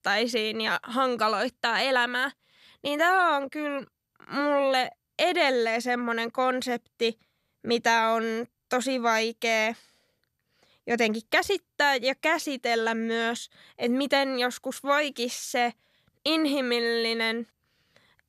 ja hankaloittaa elämää. Niin tämä on kyllä mulle edelleen semmoinen konsepti, mitä on tosi vaikea jotenkin käsittää ja käsitellä myös, että miten joskus voikin se inhimillinen